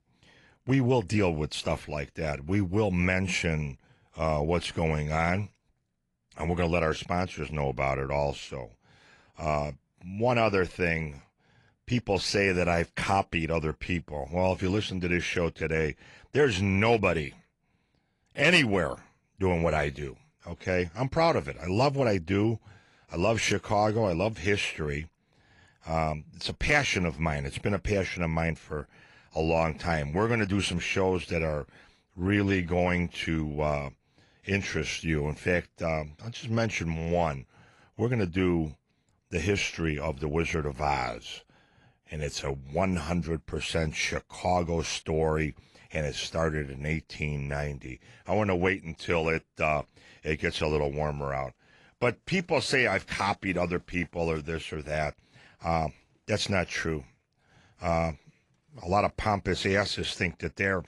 we will deal with stuff like that. We will mention uh, what's going on, and we're going to let our sponsors know about it. Also, uh, one other thing. People say that I've copied other people. Well, if you listen to this show today, there's nobody anywhere doing what I do. Okay. I'm proud of it. I love what I do. I love Chicago. I love history. Um, it's a passion of mine. It's been a passion of mine for a long time. We're going to do some shows that are really going to uh, interest you. In fact, uh, I'll just mention one. We're going to do the history of The Wizard of Oz. And it's a 100% Chicago story, and it started in 1890. I want to wait until it uh, it gets a little warmer out. But people say I've copied other people or this or that. Uh, that's not true. Uh, a lot of pompous asses think that they're